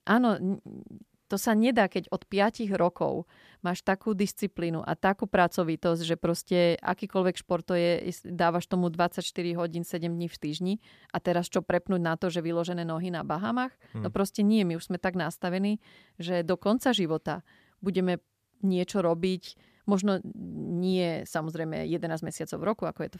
Áno, n- to sa nedá, keď od 5 rokov máš takú disciplínu a takú pracovitosť, že proste akýkoľvek šport to je, dávaš tomu 24 hodín, 7 dní v týždni a teraz čo prepnúť na to, že vyložené nohy na Bahamach? Hmm. No proste nie, my už sme tak nastavení, že do konca života budeme niečo robiť, možno nie samozrejme 11 mesiacov v roku, ako je to